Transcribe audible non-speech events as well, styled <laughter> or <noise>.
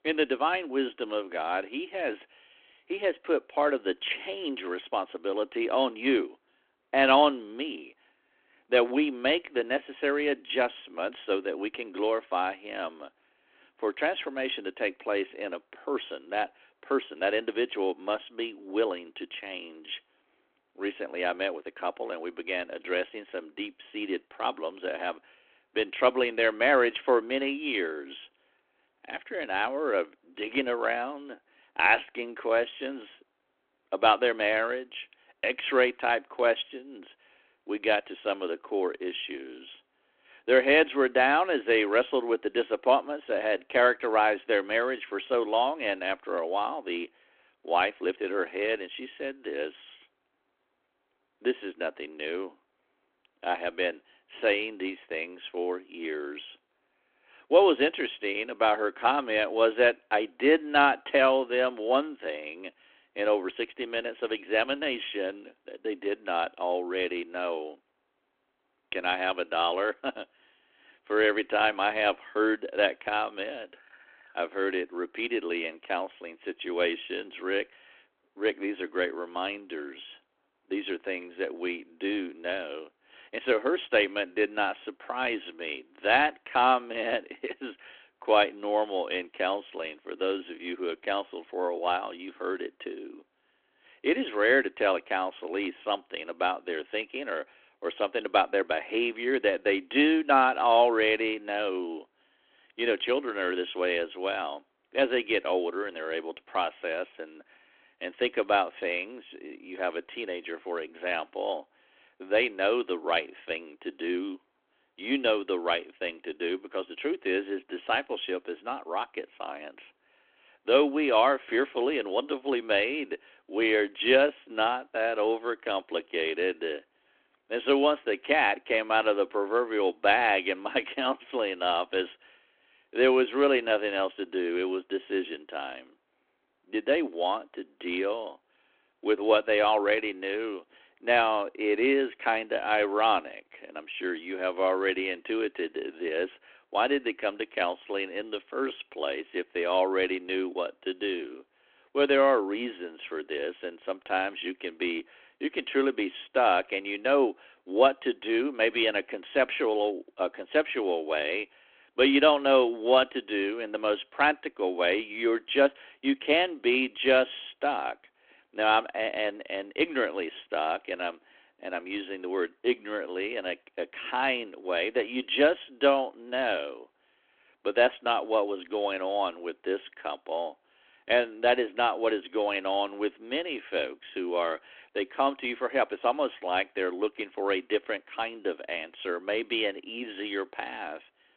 In the divine wisdom of God he has he has put part of the change responsibility on you and on me. That we make the necessary adjustments so that we can glorify Him. For transformation to take place in a person, that person, that individual, must be willing to change. Recently, I met with a couple and we began addressing some deep seated problems that have been troubling their marriage for many years. After an hour of digging around, asking questions about their marriage, x ray type questions, we got to some of the core issues their heads were down as they wrestled with the disappointments that had characterized their marriage for so long and after a while the wife lifted her head and she said this this is nothing new i have been saying these things for years what was interesting about her comment was that i did not tell them one thing in over 60 minutes of examination, that they did not already know. Can I have a dollar <laughs> for every time I have heard that comment? I've heard it repeatedly in counseling situations. Rick, Rick, these are great reminders. These are things that we do know. And so her statement did not surprise me. That comment is. <laughs> quite normal in counseling for those of you who have counseled for a while you've heard it too it is rare to tell a counselee something about their thinking or or something about their behavior that they do not already know you know children are this way as well as they get older and they're able to process and and think about things you have a teenager for example they know the right thing to do you know the right thing to do because the truth is is discipleship is not rocket science though we are fearfully and wonderfully made we are just not that overcomplicated and so once the cat came out of the proverbial bag in my counseling office there was really nothing else to do it was decision time did they want to deal with what they already knew. Now it is kinda ironic, and I'm sure you have already intuited this. Why did they come to counseling in the first place if they already knew what to do? Well there are reasons for this and sometimes you can be you can truly be stuck and you know what to do, maybe in a conceptual a conceptual way, but you don't know what to do in the most practical way. You're just you can be just stuck. Now, I'm and and ignorantly stuck, and I'm and I'm using the word ignorantly in a, a kind way that you just don't know. But that's not what was going on with this couple, and that is not what is going on with many folks who are they come to you for help, it's almost like they're looking for a different kind of answer, maybe an easier path.